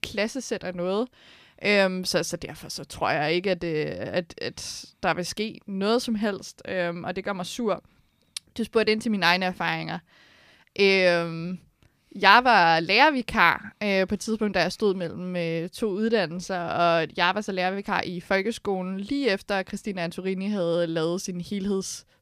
klassesæt af noget. Øhm, så, så derfor så tror jeg ikke, at, at, at der vil ske noget som helst. Øhm, og det gør mig sur. Du spurgte ind til mine egne erfaringer. Øhm, jeg var lærervikar øh, på et tidspunkt, da jeg stod mellem med to uddannelser. Og jeg var så lærervikar i folkeskolen, lige efter Christina Antorini havde lavet sin